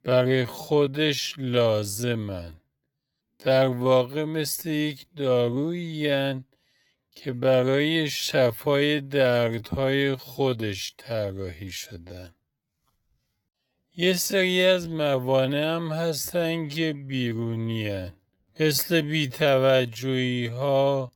برای خودش لازمن در واقع مثل یک داروی هن که برای شفای دردهای خودش تراحی شدن. یه سری از موانع هم هستن که بیرونی هن. مثل بیتوجهی ها یا